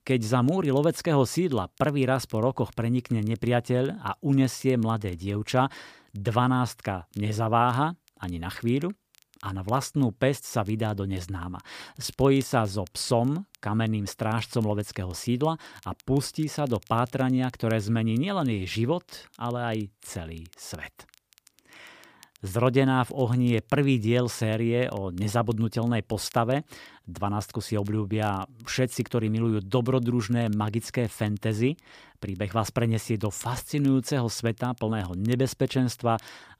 keď za múry loveckého sídla prvý raz po rokoch prenikne nepriateľ a unesie mladé dievča, dvanástka nezaváha ani na chvíľu a na vlastnú pest sa vydá do neznáma. Spojí sa so psom, kamenným strážcom loveckého sídla, a pustí sa do pátrania, ktoré zmení nielen jej život, ale aj celý svet. Zrodená v ohni je prvý diel série o nezabudnutelnej postave. Dvanástku si obľúbia všetci, ktorí milujú dobrodružné magické fantasy. Príbeh vás prenesie do fascinujúceho sveta plného nebezpečenstva